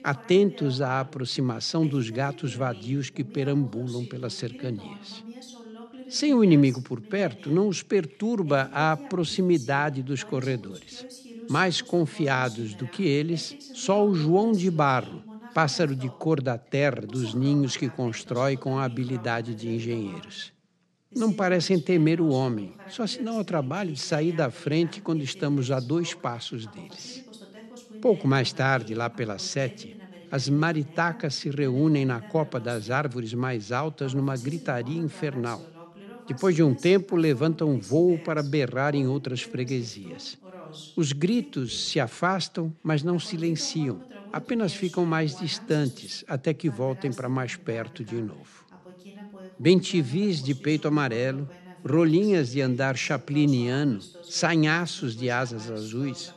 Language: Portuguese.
atentos à aproximação dos gatos vadios que perambulam pelas cercanias. Sem o inimigo por perto, não os perturba a proximidade dos corredores. Mais confiados do que eles, só o João de Barro, pássaro de cor da terra dos ninhos que constrói com a habilidade de engenheiros. Não parecem temer o homem, só se não ao trabalho de sair da frente quando estamos a dois passos deles. Pouco mais tarde, lá pelas sete, as maritacas se reúnem na copa das árvores mais altas numa gritaria infernal. Depois de um tempo, levantam um voo para berrar em outras freguesias. Os gritos se afastam, mas não silenciam, apenas ficam mais distantes até que voltem para mais perto de novo. Bentivis de peito amarelo, rolinhas de andar chapliniano, sanhaços de asas azuis,